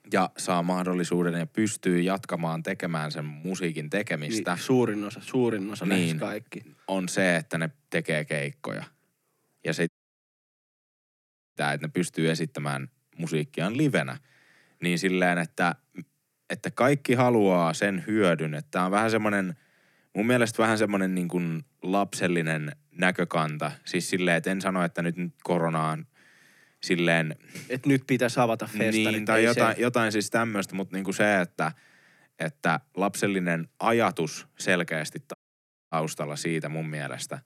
ja saa mahdollisuuden ja pystyy jatkamaan tekemään sen musiikin tekemistä. Niin, suurin osa, suurin osa niin, näistä kaikki. On se, että ne tekee keikkoja ja sitä, että ne pystyy esittämään musiikkiaan livenä. Niin silleen, että, että kaikki haluaa sen hyödyn, että tämä on vähän semmoinen, mun mielestä vähän semmoinen niin kuin lapsellinen näkökanta. Siis silleen, että en sano, että nyt, nyt koronaan, että nyt pitäisi avata festan. Niin, niin tai jotain, se. jotain siis tämmöistä, mutta niin kuin se, että, että lapsellinen ajatus selkeästi taustalla siitä mun mielestä.